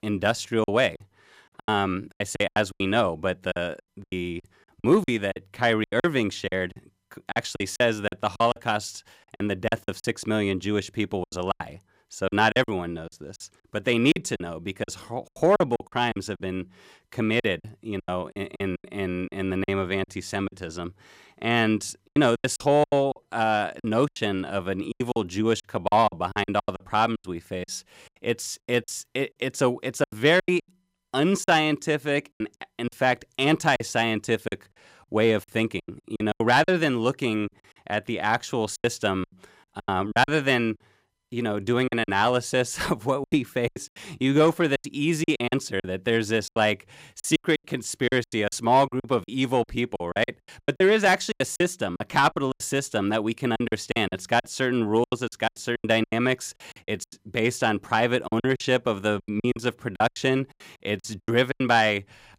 industrial way. Um, I say as we know, but the the movie that Kyrie Irving shared actually says that the Holocaust and the death of six million Jewish people was a lie so not everyone knows this but they need to know because ho- horrible crimes have been committed you know in in in the name of anti-semitism and you know this whole uh, notion of an evil Jewish cabal behind all the problems we face it's it's it, it's a it's a very Unscientific and in fact anti scientific way of thinking, you know, rather than looking at the actual system, uh, rather than you know, doing an analysis of what we face, you go for this easy answer that there's this like secret conspiracy, a small group of evil people, right? But there is actually a system, a capitalist system that we can understand. It's got certain rules, it's got certain dynamics. It's based on private ownership of the means of production, it's driven by